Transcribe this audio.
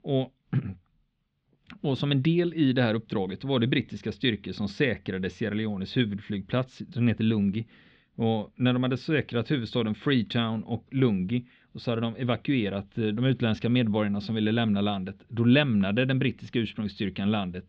Och, och som en del i det här uppdraget var det brittiska styrkor som säkrade Sierra Leones huvudflygplats, som heter Lungi. Och när de hade säkrat huvudstaden Freetown och Lungi och så hade de evakuerat de utländska medborgarna som ville lämna landet. Då lämnade den brittiska ursprungsstyrkan landet